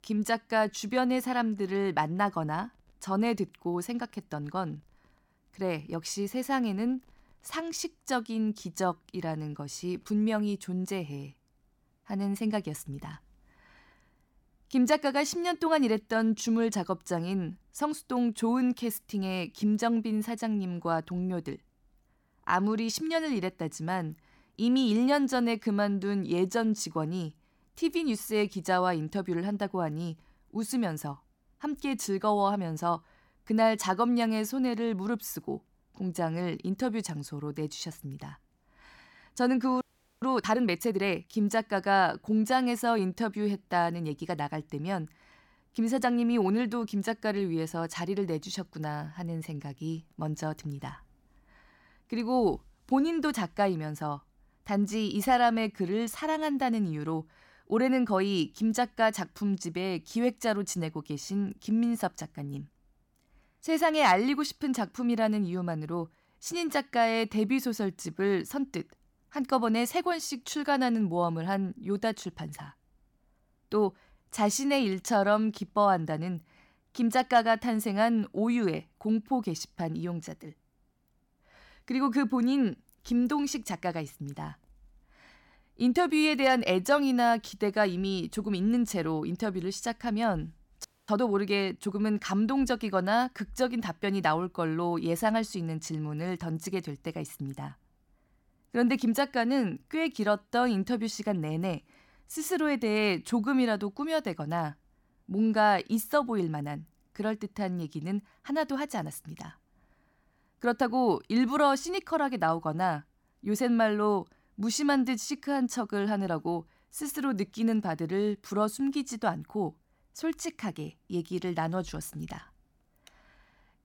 김 작가 주변의 사람들을 만나거나 전해 듣고 생각했던 건 그래 역시 세상에는 상식적인 기적이라는 것이 분명히 존재해 하는 생각이었습니다. 김 작가가 10년 동안 일했던 주물 작업장인 성수동 좋은 캐스팅의 김정빈 사장님과 동료들. 아무리 10년을 일했다지만 이미 1년 전에 그만둔 예전 직원이 TV뉴스의 기자와 인터뷰를 한다고 하니 웃으면서 함께 즐거워하면서 그날 작업량의 손해를 무릅쓰고 공장을 인터뷰 장소로 내주셨습니다. 저는 그후로 다른 매체들의 김 작가가 공장에서 인터뷰했다는 얘기가 나갈 때면 김 사장님이 오늘도 김 작가를 위해서 자리를 내주셨구나 하는 생각이 먼저 듭니다. 그리고 본인도 작가이면서 단지 이 사람의 글을 사랑한다는 이유로 올해는 거의 김 작가 작품집의 기획자로 지내고 계신 김민섭 작가님. 세상에 알리고 싶은 작품이라는 이유만으로 신인 작가의 데뷔 소설집을 선뜻 한꺼번에 세 권씩 출간하는 모험을 한 요다 출판사. 또 자신의 일처럼 기뻐한다는 김 작가가 탄생한 오유의 공포 게시판 이용자들. 그리고 그 본인 김동식 작가가 있습니다. 인터뷰에 대한 애정이나 기대가 이미 조금 있는 채로 인터뷰를 시작하면 저도 모르게 조금은 감동적이거나 극적인 답변이 나올 걸로 예상할 수 있는 질문을 던지게 될 때가 있습니다. 그런데 김 작가는 꽤 길었던 인터뷰 시간 내내 스스로에 대해 조금이라도 꾸며대거나 뭔가 있어 보일만한 그럴듯한 얘기는 하나도 하지 않았습니다. 그렇다고 일부러 시니컬하게 나오거나 요새 말로 무심한 듯 시크한 척을 하느라고 스스로 느끼는 바들을 불어 숨기지도 않고 솔직하게 얘기를 나눠주었습니다.